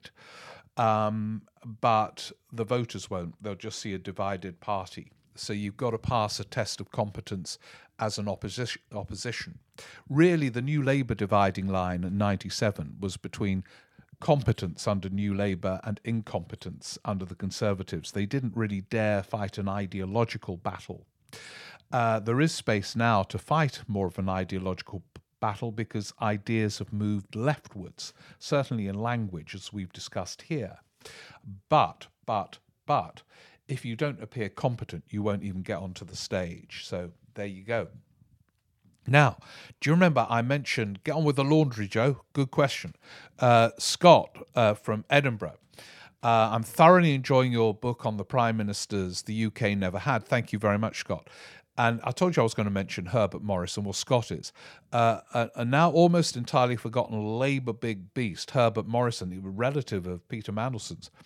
um, but the voters won't. They'll just see a divided party. So, you've got to pass a test of competence as an opposi- opposition. Really, the New Labour dividing line in '97 was between competence under New Labour and incompetence under the Conservatives. They didn't really dare fight an ideological battle. Uh, there is space now to fight more of an ideological p- battle because ideas have moved leftwards, certainly in language, as we've discussed here. But, but, but, if you don't appear competent, you won't even get onto the stage. So there you go. Now, do you remember I mentioned, get on with the laundry, Joe. Good question. Uh, Scott uh, from Edinburgh. Uh, I'm thoroughly enjoying your book on the prime ministers the UK never had. Thank you very much, Scott. And I told you I was going to mention Herbert Morrison. Well, Scott is uh, a, a now almost entirely forgotten Labour big beast. Herbert Morrison, a relative of Peter Mandelson's.